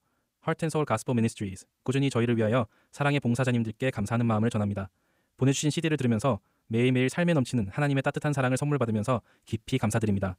Heart and Soul Gospel Ministries 꾸준히 저희를 위하여 사랑의 봉사자님들께 감사하는 마음을 전합니다. 보내주신 CD를 들으면서 매일매일 삶에 넘치는 하나님의 따뜻한 사랑을 선물 받으면서 깊이 감사드립니다.